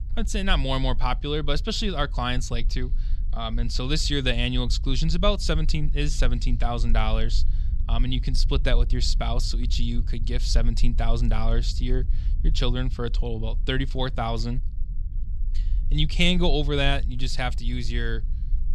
know, I'd say not more and more popular, but especially our clients like to. Um, and so this year the annual exclusion is about seventeen is seventeen thousand um, dollars, and you can split that with your spouse, so each of you could gift seventeen thousand dollars to your your children for a total of about thirty four thousand. And you can go over that; and you just have to use your